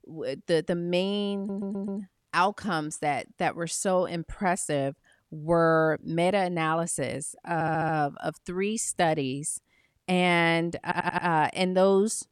w- the, the main outcomes that, that were so impressive, were meta-analysis of, of three studies, and uh, and those